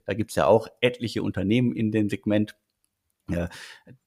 da gibt es ja auch etliche unternehmen in dem segment